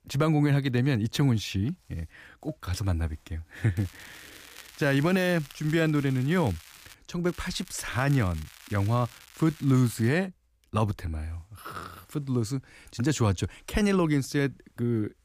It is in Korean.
지방 공연 하게 되면 이청운 씨꼭 예, 가서 만나 뵐게요. 자, 이번에 준비한 노래는요. 1984년 영화 푸드 루즈의 러브 테마예요. 푸드 아, 루즈 진짜 좋았죠. 캐니 로긴스의 그